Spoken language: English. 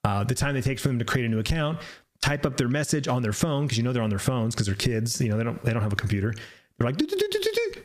Uh the time it takes for them to create a new account, type up their message on their phone cuz you know they're on their phones cuz they're kids, you know, they don't they don't have a computer. They're like